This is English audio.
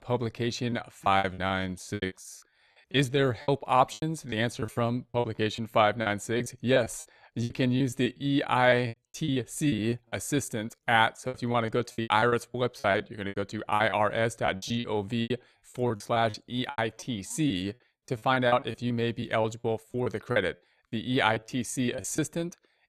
publication 596 is there help options the answer from publication 596 yes you can use the eitc assistant at so if you want to go to the irs website you're going to go to irs.gov forward slash eitc to find out if you may be eligible for the credit, the EITC assistant